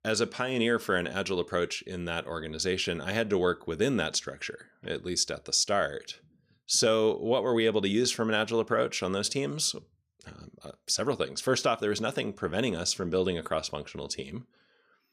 As a pioneer for an agile approach in that organization, I had to work within that structure, at least at the start. So, what were we able to use from an agile approach on those teams? Uh, uh, several things. First off, there was nothing preventing us from building a cross functional team. Uh,